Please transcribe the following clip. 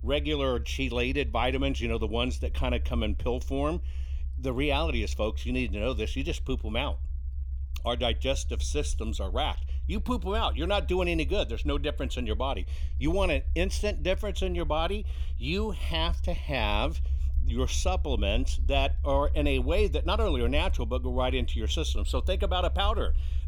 regular chelated vitamins, you know, the ones that kind of come in pill form. The reality is, folks, you need to know this. You just poop them out. Our digestive systems are racked. You poop them out, you're not doing any good. There's no difference in your body. You want an instant difference in your body? You have to have your supplements that are in a way that not only are natural, but go right into your system. So think about a powder.